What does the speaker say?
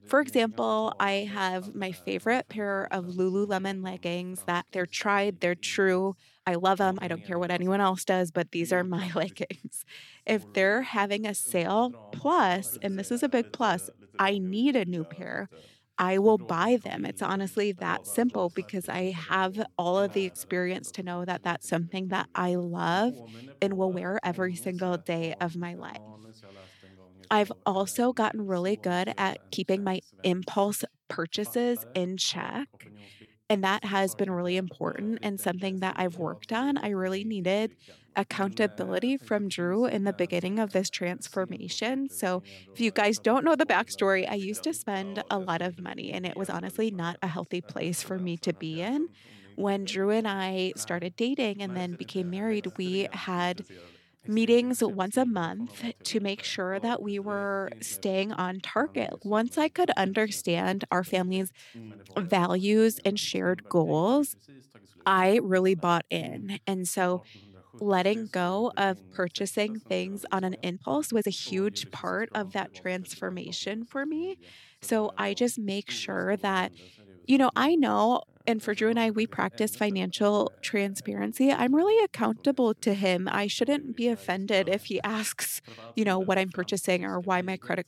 for example, I have my favorite pair of Lululemon leggings that they're tried, they're true. I love them. I don't care what anyone else does, but these are my leggings. If they're having a sale, plus, and this is a big plus, I need a new pair. I will buy them. It's honestly that simple because I have all of the experience to know that that's something that I love and will wear every single day of my life. I've also gotten really good at keeping my impulse purchases in check and that has been really important and something that i've worked on i really needed accountability from drew in the beginning of this transformation so if you guys don't know the backstory i used to spend a lot of money and it was honestly not a healthy place for me to be in when drew and i started dating and then became married we had meetings once a month to make sure that we were staying on target once i could understand our families Values and shared goals, I really bought in. And so letting go of purchasing things on an impulse was a huge part of that transformation for me. So I just make sure that, you know, I know. And for Drew and I we practice financial transparency. I'm really accountable to him. I shouldn't be offended if he asks, you know, what I'm purchasing or why my credit